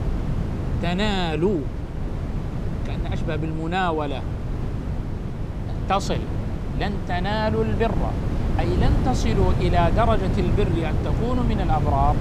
تنالوا كان اشبه بالمناوله تصل لن تنالوا البر اي لن تصلوا الى درجه البر ان تكونوا من الابرار